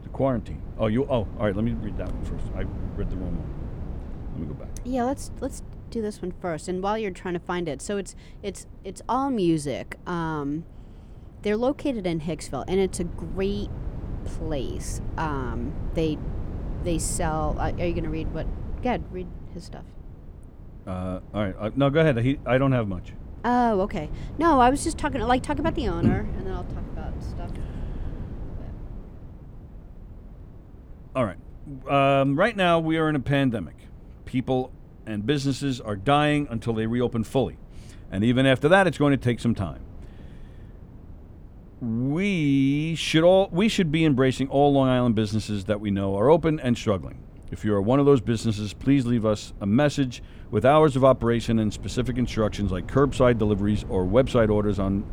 the quarantine oh you oh all right let me read that one first i read the wrong one let me go back yeah let's let's do this one first and while you're trying to find it so it's it's it's all music um they're located in hicksville and it's a great place um they they sell uh, are you gonna read what get yeah, read his stuff uh all right uh, no go ahead he, i don't have much oh okay no i was just talking like talk about the owner mm. and then i'll talk about stuff a bit. All right, um, right now we are in a pandemic. People and businesses are dying until they reopen fully, and even after that, it's going to take some time. We should all We should be embracing all Long Island businesses that we know are open and struggling. If you are one of those businesses, please leave us a message with hours of operation and specific instructions like curbside deliveries or website orders on